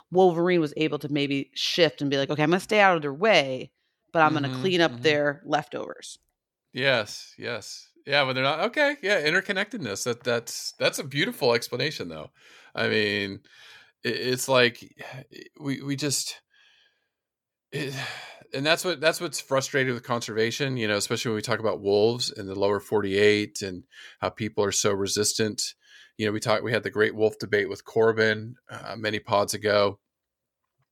wolverine was able to maybe shift and be like, okay, I'm gonna stay out of their way, but I'm mm-hmm, gonna clean up mm-hmm. their leftovers. Yes, yes. Yeah, but they're not okay. Yeah, interconnectedness. That that's that's a beautiful explanation though. I mean, it, it's like we, we just it, and that's what that's what's frustrating with conservation, you know, especially when we talk about wolves in the lower 48 and how people are so resistant. You know, we talked we had the great wolf debate with Corbin uh, many pods ago